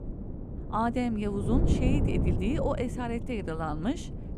Adem Yavuz'un şehit edildiği o esarette yaralanmış,